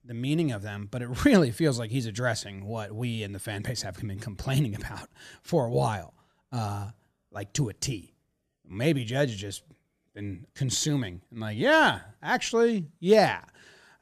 the meaning of them, but it really feels like he's addressing what we in the fan base have been complaining about for a while, uh, like to a T. Maybe Judge just been consuming and like, yeah, actually, yeah.